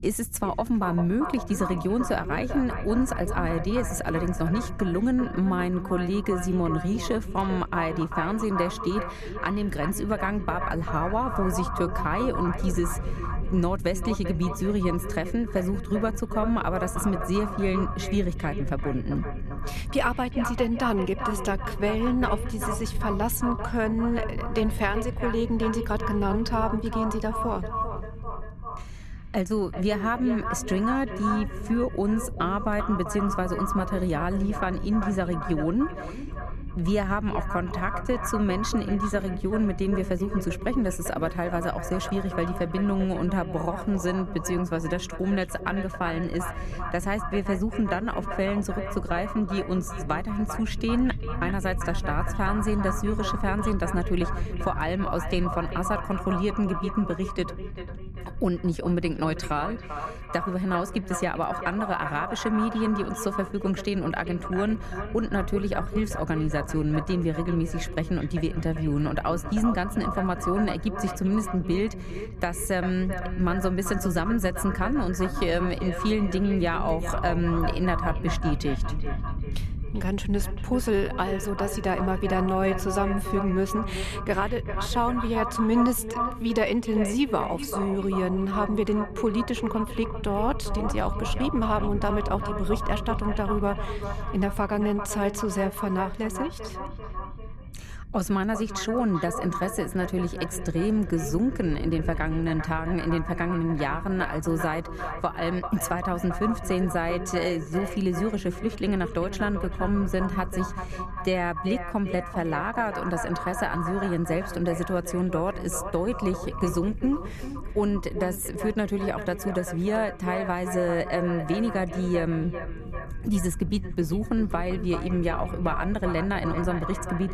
ist es zwar offenbar möglich, diese Region zu erreichen. Uns als ARD ist es allerdings noch nicht gelungen. Mein Kollege Simon Riesche vom ARD-Fernsehen, der steht an dem Grenzübergang Bab al-Hawa, wo sich Türkei und dieses nordwestliche Gebiet Syriens treffen, versucht rüberzukommen. Aber das ist mit sehr vielen Schwierigkeiten verbunden. Wie arbeiten Sie denn dann? Gibt es da Quellen, auf die Sie sich verlassen können? Den Fernsehkollegen, den Sie gerade genannt haben, wie gehen Sie davor? Also wir haben Stringer, die für uns arbeiten bzw. uns Material liefern in dieser Region. Wir haben auch Kontakte zu Menschen in dieser Region, mit denen wir versuchen zu sprechen. Das ist aber teilweise auch sehr schwierig, weil die Verbindungen unterbrochen sind bzw. das Stromnetz angefallen ist. Das heißt, wir versuchen dann auf Quellen zurückzugreifen, die uns weiterhin zustehen. Einerseits das Staatsfernsehen, das syrische Fernsehen, das natürlich vor allem aus den von Assad kontrollierten Gebieten berichtet. Und nicht unbedingt neutral. Darüber hinaus gibt es ja aber auch andere arabische Medien, die uns zur Verfügung stehen und Agenturen und natürlich auch Hilfsorganisationen, mit denen wir regelmäßig sprechen und die wir interviewen. Und aus diesen ganzen Informationen ergibt sich zumindest ein Bild, das ähm, man so ein bisschen zusammensetzen kann und sich ähm, in vielen Dingen ja auch ähm, in der Tat bestätigt. Ein ganz schönes Puzzle, also, dass Sie da immer wieder neu zusammenfügen müssen. Gerade schauen wir ja zumindest wieder intensiver auf Syrien. Haben wir den politischen Konflikt dort, den Sie auch beschrieben haben und damit auch die Berichterstattung darüber in der vergangenen Zeit zu sehr vernachlässigt? Aus meiner Sicht schon. Das Interesse ist natürlich extrem gesunken in den vergangenen Tagen, in den vergangenen Jahren. Also seit vor allem 2015, seit so viele syrische Flüchtlinge nach Deutschland gekommen sind, hat sich der Blick komplett verlagert und das Interesse an Syrien selbst und der Situation dort ist deutlich gesunken. Und das führt natürlich auch dazu, dass wir teilweise weniger die dieses Gebiet besuchen, weil wir eben ja auch über andere Länder in unserem Berichtsgebiet